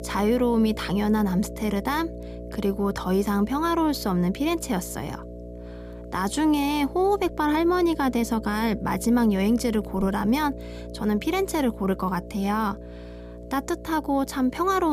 자유로움이 당연한 암스테르담 그리고 더 이상 평화로울 수 없는 피렌체였어요. 나중에 호호백발 할머니가 돼서 갈 마지막 여행지를 고르라면 저는 피렌체를 고를 것 같아요. 따뜻하고 참